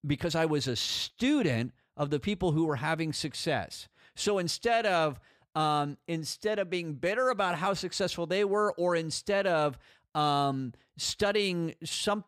because i was a student of the people who were having success. So instead of, um, instead of being bitter about how successful they were, or instead of, um, studying